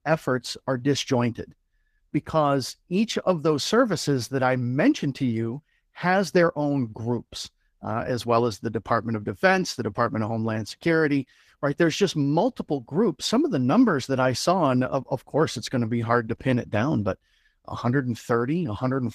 efforts are disjointed because each of those services that I mentioned to you. Has their own groups, uh, as well as the Department of Defense, the Department of Homeland Security, right? There's just multiple groups. Some of the numbers that I saw, and of, of course it's going to be hard to pin it down, but 130,